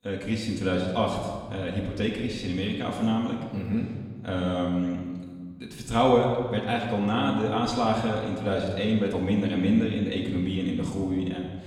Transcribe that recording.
crisis in 2008, uh, hypotheekcrisis in Amerika voornamelijk. Mm-hmm. Um, het vertrouwen werd eigenlijk al na de aanslagen in 2001, werd al minder en minder in de economie en in de groei. En